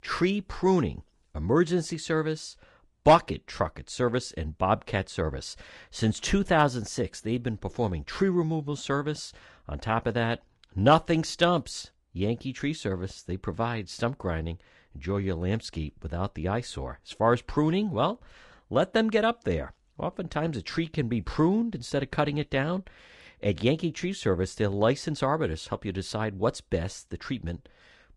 tree pruning. Emergency service, bucket truck service, and Bobcat service. Since 2006, they've been performing tree removal service. On top of that, nothing stumps Yankee Tree Service. They provide stump grinding. Enjoy your landscape without the eyesore. As far as pruning, well, let them get up there. Oftentimes, a tree can be pruned instead of cutting it down. At Yankee Tree Service, their licensed arborists help you decide what's best. The treatment.